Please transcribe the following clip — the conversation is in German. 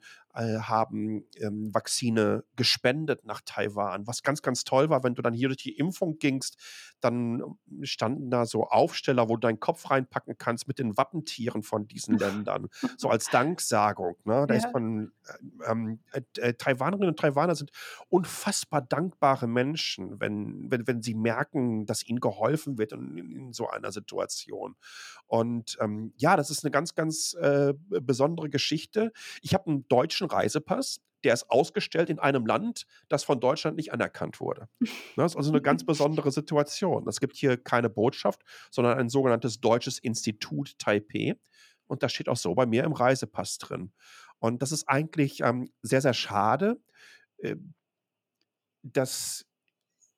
Haben ähm, Vakzine gespendet nach Taiwan. Was ganz, ganz toll war, wenn du dann hier durch die Impfung gingst, dann standen da so Aufsteller, wo du deinen Kopf reinpacken kannst mit den Wappentieren von diesen Ländern, so als Danksagung. Ne? Da ja. ist man, äh, äh, äh, äh, Taiwanerinnen und Taiwaner sind unfassbar dankbare Menschen, wenn, wenn, wenn sie merken, dass ihnen geholfen wird in, in so einer Situation. Und ähm, ja, das ist eine ganz, ganz äh, besondere Geschichte. Ich habe einen deutschen Reisepass, der ist ausgestellt in einem Land, das von Deutschland nicht anerkannt wurde. Das ist also eine ganz besondere Situation. Es gibt hier keine Botschaft, sondern ein sogenanntes deutsches Institut Taipei. Und da steht auch so bei mir im Reisepass drin. Und das ist eigentlich ähm, sehr, sehr schade, äh, dass